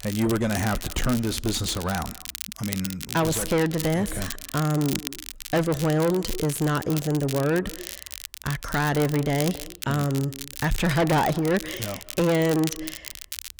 and you were going to have to turn this business around. I mean, was I was that? scared to death. Okay. Um, overwhelmed is not even the word. I cried every day um, after I got here. Yeah. And